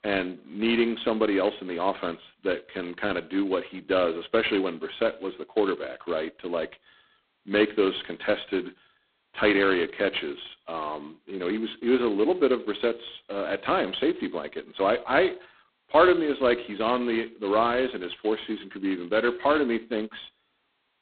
and needing somebody else in the offense that can kind of do what he does especially when brissett was the quarterback right to like make those contested tight area catches um you know he was he was a little bit of brissett's uh, at times safety blanket and so I, I part of me is like he's on the the rise and his fourth season could be even better part of me thinks